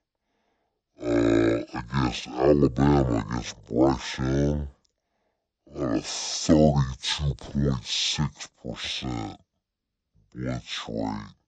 against Alabama, against Bryce Young, about a 32.6% blitz rate.